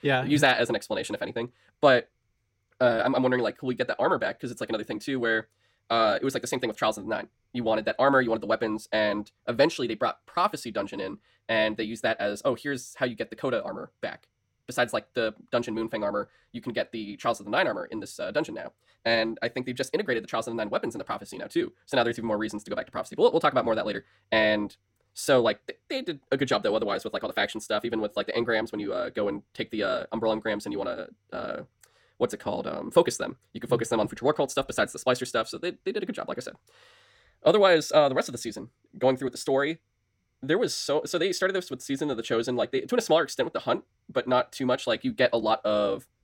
yeah. use that as an explanation, if anything. But. Uh, I'm, I'm wondering, like, will we get that armor back? Because it's like another thing, too, where uh, it was like the same thing with Trials of the Nine. You wanted that armor, you wanted the weapons, and eventually they brought Prophecy Dungeon in, and they use that as oh, here's how you get the Coda armor back. Besides, like, the Dungeon Moonfang armor, you can get the Trials of the Nine armor in this uh, dungeon now. And I think they've just integrated the Trials of the Nine weapons in the Prophecy now, too. So now there's even more reasons to go back to Prophecy. But we'll, we'll talk about more of that later. And so, like, they, they did a good job, though. Otherwise, with, like, all the faction stuff, even with, like, the engrams, when you uh, go and take the uh, umbrella engrams and you want to, uh, what's it called, um, focus them. You can focus them on Future War Cult stuff besides the splicer stuff. So they, they did a good job, like I said. Otherwise, uh, the rest of the season, going through with the story, there was so, so they started this with Season of the Chosen, like they, to a smaller extent with the hunt, but not too much. Like, you get a lot of